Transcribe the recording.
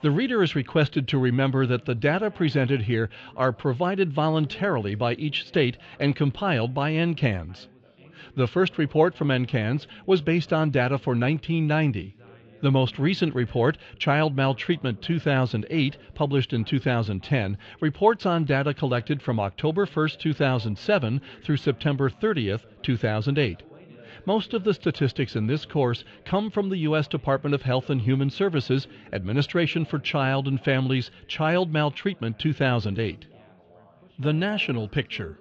The reader is requested to remember that the data presented here are provided voluntarily by each state and compiled by NCANS. The first report from NCANS was based on data for 1990. The most recent report, Child Maltreatment 2008, published in 2010, reports on data collected from October 1, 2007 through September 30, 2008 most of the statistics in this course come from the us department of health and human services administration for child and families child maltreatment 2008 the national picture